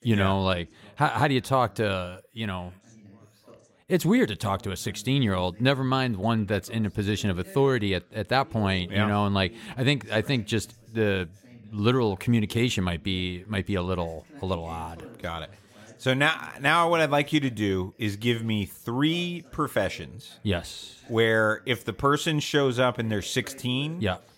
you know, yeah. like how how do you talk to, you know it's weird to talk to a sixteen year old, never mind one that's in a position of authority at at that point, yeah. you know, and like I think I think just the literal communication might be might be a little a little odd. Got it. So now now what I'd like you to do is give me three professions. Yes. Where if the person shows up and they're sixteen, yeah.